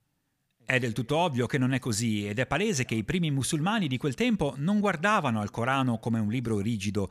È del tutto ovvio che non è così, ed è palese che i primi musulmani di quel tempo non guardavano al Corano come un libro rigido